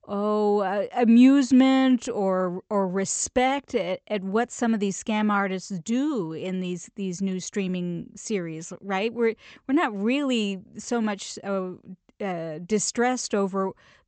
oh uh, amusement or or respect at, at what some of these scam artists do in these these new streaming series, right? We're we're not really so much uh, uh, distressed over